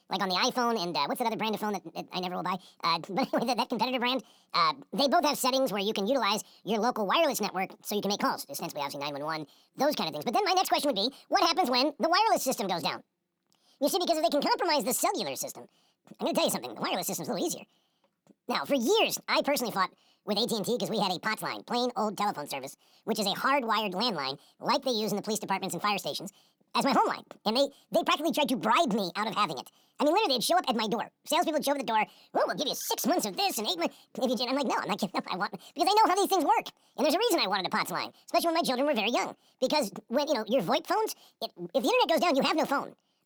like on the iPhone and uh, what's that other brand of phone that, that I never will buy? Uh, but anyway, the, that competitor brand, uh, they both have settings where you can utilize, your local wireless network, so you can make calls, ostensibly obviously nine one one, those kind of things. But then my next question would be, what happens when the wireless system goes down? You see, because if they can compromise the cellular system, I'm going to tell you something: the wireless system is a little easier. Now, for years, I personally fought with AT and T because we had a POTS line, plain old telephone service, which is a hardwired landline. Like they use in the police departments and fire stations, as my home line, and they they practically tried to bribe me out of having it. I mean, literally, they'd show up at my door. Salespeople would show up at the door. Oh, well, we'll give you six months of this and eight months if you. And I'm like, no, I'm not giving up. I want because I know how these things work, and there's a reason I wanted a pots line, especially when my children were very young, because when you know your VoIP phones. It, if the internet goes down, you have no phone.